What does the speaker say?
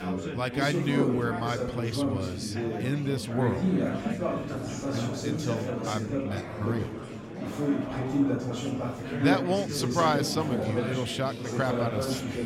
like I knew where my place was in this world and until I met Maria. That won't surprise some of you. It'll shock the crap out of